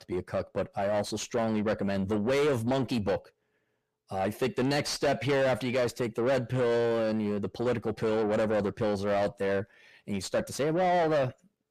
be a Cuck, but I also strongly recommend The Way of Monkey Book. Uh, I think the next step here, after you guys take the red pill and you know, the political pill or whatever other pills are out there, and you start to say, well, the,